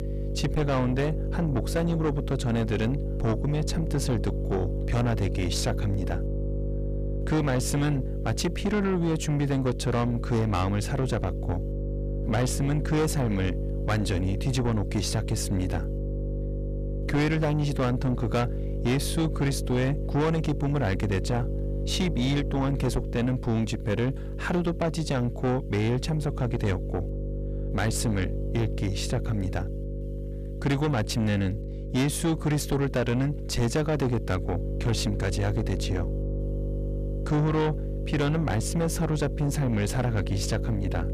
집회 가운데 한 목사님으로부터 전해들은 복음의 참뜻을 듣고 변화되기 시작합니다. 그 말씀은 마치 피로를 위해 준비된 것처럼 그의 마음을 사로잡았고 말씀은 그의 삶을 완전히 뒤집어 놓기 시작했습니다. 교회를 다니지도 않던 그가 예수 그리스도의 구원의 기쁨을 알게 되자 12일 동안 계속되는 부흥집회를 하루도 빠지지 않고 매일 참석하게 되었고 말씀을 읽기 시작합니다. 그리고 마침내는 예수 그리스도를 따르는 제자가 되겠다고 결심까지 하게 되지요. 그 후로 필로는 말씀에 서로 잡힌 삶을 살아가기 시작합니다.